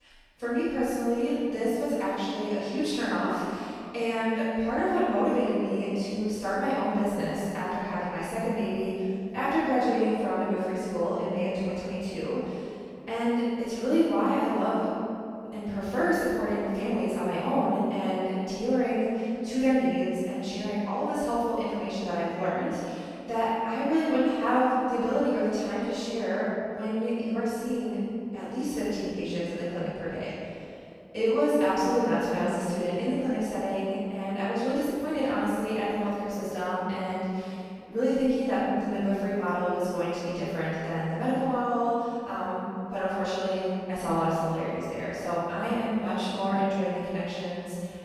for me personally this was actually a huge turnoff and part of what motivated me to start my own business after having my second baby after graduating from midwifery school in may of 2022 and it's really why i love and prefer supporting families on my own and tailoring to their needs and sharing all of this helpful information that i've learned that i really wouldn't have the ability or the time to share when you are seeing at least 15 patients in the clinic per day. It was absolutely nuts when I was a student in the clinic setting. And I was really disappointed, honestly, at the healthcare system and really thinking that the midwifery model was going to be different than the medical model. Um, but unfortunately, I saw a lot of similarities there. So I am much more enjoying the connections